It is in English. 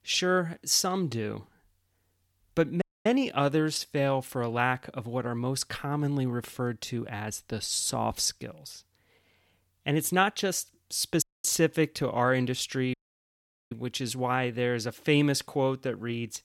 Sure, some do. But many others fail for a lack of what are most commonly referred to as the soft skills. And it's not just specific to our industry, which is why there's a famous quote that reads